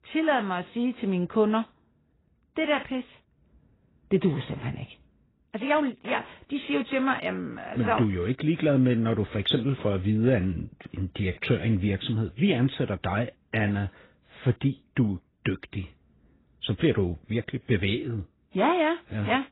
tillade mig at sige til mine kunder, det der pass. Det du er simpelthen ikke. Altså, jeg, jeg, de siger jo til mig... Så... Men du er jo ikke ligeglad med, når du for eksempel får at vide af en, en direktør i en virksomhed, vi ansætter dig, Anna, fordi du er dygtig. Så bliver du virkelig bevæget. Ja, ja. ja. ja.